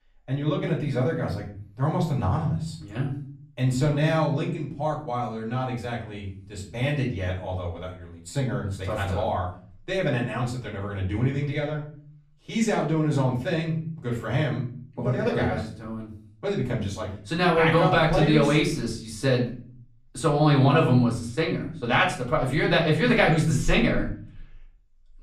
And you're looking at these other guys, like they're almost anonymous. Yeah. And so now, Linkin Park, while they're not exactly disbanded yet, although without your lead singer, it's they tough kind tough. of are. They haven't announced that they're never going to do anything together. He's out doing his own thing. Good for him. What, what about are the, the other, other guys, guys doing? Well, they become just like so. Now, we'll go back players? to the Oasis. You said so, only one of them was a singer. So, that's the problem. If you're that, if you're the guy who's the singer,